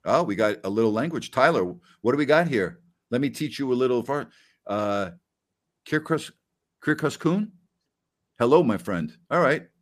Oh, we got a little language. Tyler, what do we got here? Let me teach you a little. Of our, uh, Kirkus Kirkus Kuhn? Hello, my friend. All right.